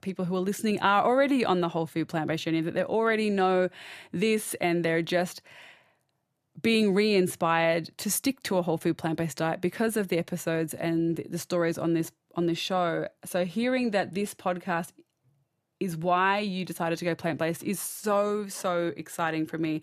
people who are listening are already on the whole food plant-based journey, that they already know this and they're just being re-inspired to stick to a whole food plant-based diet because of the episodes and the stories on this on this show so hearing that this podcast is why you decided to go plant based is so, so exciting for me.